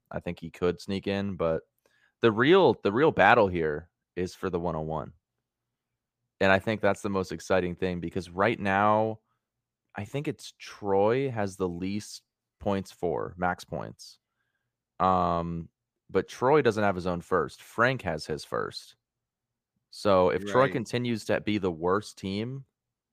i think he could sneak in but the real the real battle here is for the one-on-one and i think that's the most exciting thing because right now i think it's troy has the least points for max points um but Troy doesn't have his own first. Frank has his first. So if right. Troy continues to be the worst team,